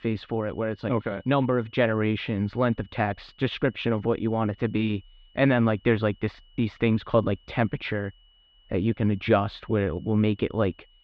for it where it's like okay. number of generations, length of text, description of what you want it to be, and then like there's like this these things called like temperature that you can adjust where it will make it like